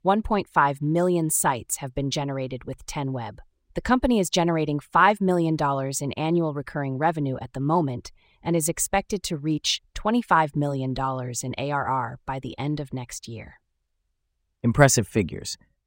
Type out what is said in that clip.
1.5 million sites have been generated with 10web the company is generating 5 million dollars in annual recurring revenue at the moment and is expected to reach 25 million dollars in ARR by the end of next year impressive figures